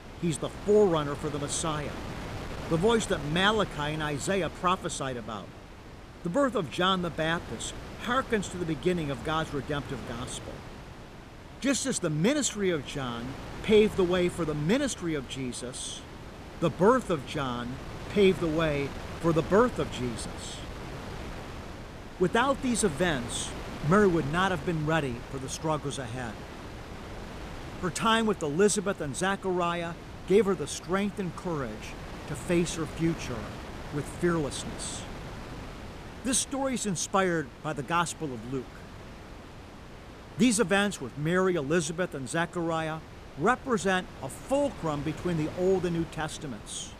He's the forerunner for the Messiah, the voice that Malachi and Isaiah prophesied about. The birth of John the Baptist hearkens to the beginning of God's redemptive gospel. Just as the ministry of John paved the way for the ministry of Jesus, the birth of John paved the way. For the birth of Jesus. Without these events, Mary would not have been ready for the struggles ahead. Her time with Elizabeth and Zechariah gave her the strength and courage to face her future with fearlessness. This story is inspired by the Gospel of Luke. These events with Mary, Elizabeth, and Zechariah represent a fulcrum between the Old and New Testaments.